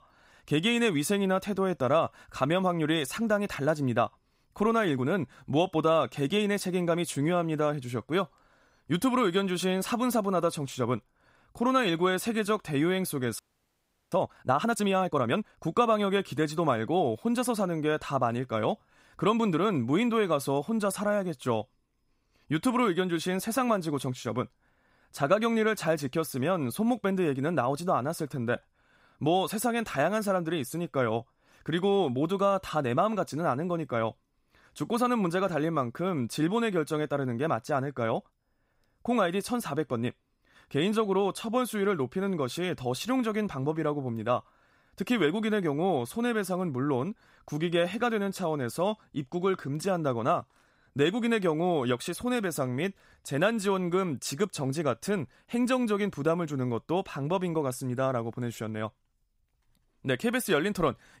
개개인의 위생이나 태도에 따라 감염 확률이 상당히 달라집니다. 코로나 19는 무엇보다 개개인의 책임감이 중요합니다. 해주셨고요. 유튜브로 의견 주신 사분사분하다 청취자분, 코로나 19의 세계적 대유행 속에서 나 하나쯤이야 할 거라면 국가 방역에 기대지도 말고 혼자서 사는 게답 아닐까요? 그런 분들은 무인도에 가서 혼자 살아야겠죠. 유튜브로 의견 주신 세상만 지고 정치자분. 자가격리를 잘 지켰으면 손목밴드 얘기는 나오지도 않았을 텐데. 뭐 세상엔 다양한 사람들이 있으니까요. 그리고 모두가 다내 마음 같지는 않은 거니까요. 죽고 사는 문제가 달린 만큼 질본의 결정에 따르는 게 맞지 않을까요? 콩 아이디 1400번님. 개인적으로 처벌 수위를 높이는 것이 더 실용적인 방법이라고 봅니다. 특히 외국인의 경우 손해배상은 물론 국익에 해가 되는 차원에서 입국을 금지한다거나 내국인의 경우 역시 손해배상 및 재난지원금 지급정지 같은 행정적인 부담을 주는 것도 방법인 것 같습니다. 라고 보내주셨네요. 네, KBS 열린 토론.